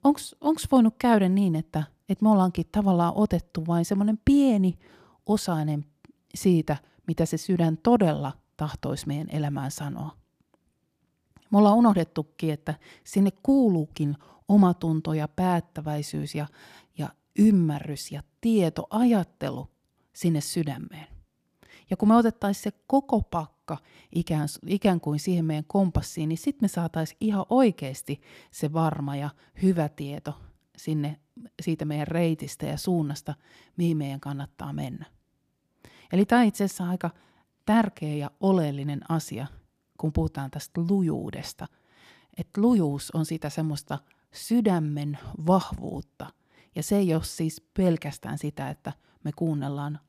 onko onks voinut käydä niin, että, että, me ollaankin tavallaan otettu vain semmoinen pieni osainen siitä, mitä se sydän todella tahtoisi meidän elämään sanoa. Me ollaan unohdettukin, että sinne kuuluukin omatunto ja päättäväisyys ja, ja ymmärrys ja tieto, ajattelu sinne sydämeen. Ja kun me otettaisiin se koko pakka ikään, ikään kuin siihen meidän kompassiin, niin sitten me saataisiin ihan oikeasti se varma ja hyvä tieto sinne siitä meidän reitistä ja suunnasta, mihin meidän kannattaa mennä. Eli tämä on itse asiassa aika tärkeä ja oleellinen asia, kun puhutaan tästä lujuudesta. Että lujuus on sitä semmoista sydämen vahvuutta. Ja se ei ole siis pelkästään sitä, että me kuunnellaan